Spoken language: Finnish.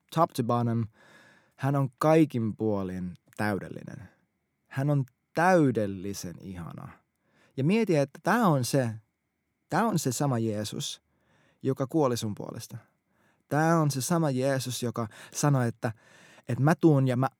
top to bottom, hän on kaikin puolin täydellinen. Hän on täydellisen ihana. Ja mieti, että tämä on, on se sama Jeesus, joka kuoli sun puolesta. Tämä on se sama Jeesus, joka sanoi, että, että mä tuun ja mä